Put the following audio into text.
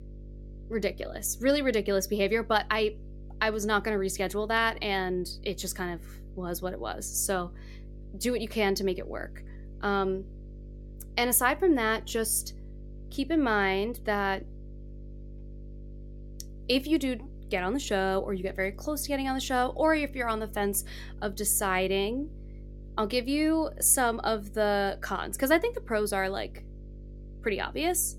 ridiculous really ridiculous behavior but I I was not gonna reschedule that and it just kind of was what it was so do what you can to make it work um, And aside from that just keep in mind that if you do get on the show or you get very close to getting on the show or if you're on the fence of deciding, I'll give you some of the cons because I think the pros are like pretty obvious.